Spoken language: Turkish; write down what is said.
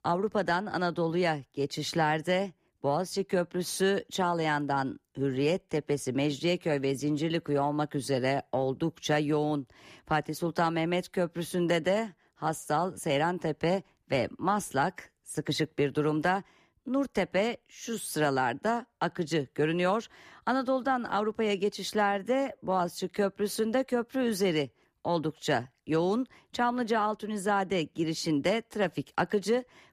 Avrupa'dan Anadolu'ya geçişlerde Boğaziçi Köprüsü Çağlayan'dan Hürriyet Tepesi Mecliyeköy ve Zincirlikuyu olmak üzere oldukça yoğun. Fatih Sultan Mehmet Köprüsü'nde de Hastal, Seyrantepe ve Maslak sıkışık bir durumda. Nurtepe şu sıralarda akıcı görünüyor. Anadolu'dan Avrupa'ya geçişlerde Boğaziçi Köprüsü'nde köprü üzeri oldukça yoğun. Çamlıca Altunizade girişinde trafik akıcı.